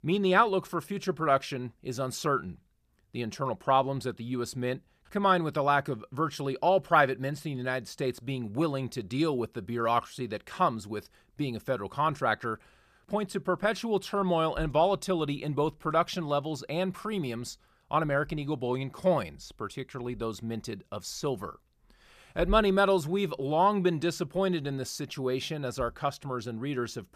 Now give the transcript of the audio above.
Mean the outlook for future production is uncertain. The internal problems at the U.S. Mint, combined with the lack of virtually all private mints in the United States being willing to deal with the bureaucracy that comes with being a federal contractor, point to perpetual turmoil and volatility in both production levels and premiums on American Eagle bullion coins, particularly those minted of silver. At Money Metals, we've long been disappointed in this situation, as our customers and readers have